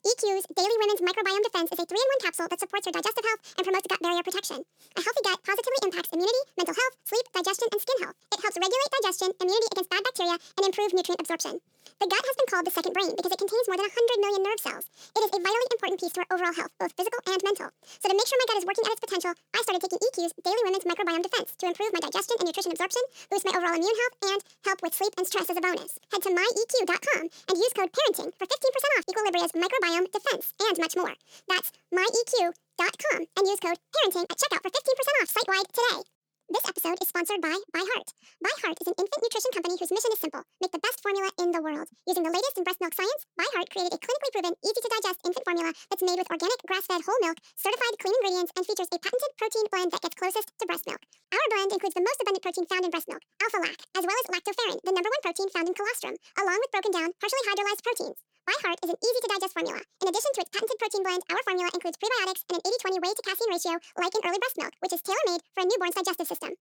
EQ's Daily Women's Microbiome Defense is a three in one capsule that supports your digestive health and promotes gut barrier protection. A healthy gut positively impacts immunity, mental health, sleep, digestion, and skin health. It helps regulate digestion, immunity against bad bacteria, and improve nutrient absorption. The gut has been called the second brain because it contains more than 100 million nerve cells. It is a vitally important piece to our overall health, both physical and mental. So, to make sure my gut is working at its potential, I started taking EQ's Daily Women's Microbiome Defense to improve my digestion and nutrition absorption, boost my overall immune health, and help with sleep and stress as a bonus. Head to myeq.com and use code parenting for 15% off Equilibria's Microbiome Defense and much more. That's myeq.com and use code parenting at checkout for 15% off site wide today. This episode is sponsored by By Heart. By Heart is an infant nutrition company whose mission is simple make the best formula in the world. Using the latest in breast milk science, By Heart created a clinically proven, easy to digest infant formula that's made with organic, grass fed whole milk, certified clean ingredients, and features a patented protein blend that gets closest to breast milk. Our blend includes the most abundant protein found in breast milk. Alpha Lac, as well as Lactoferrin, the number one protein found in colostrum, along with broken down, partially hydrolyzed proteins. By Heart is an easy to digest formula. In addition to its patented protein blend, our formula includes prebiotics and an 80 20 whey to casein ratio, like in early breast milk, which is tailor made for a newborn's digestive system.